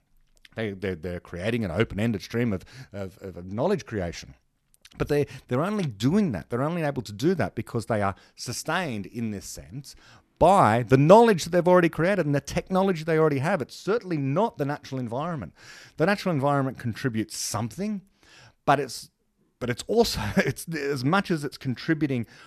They, they're, they're creating an open-ended stream of, of, of knowledge creation. But they they're only doing that. They're only able to do that because they are sustained in this sense by the knowledge that they've already created and the technology they already have. it's certainly not the natural environment. the natural environment contributes something, but it's but it's also it's, as much as it's contributing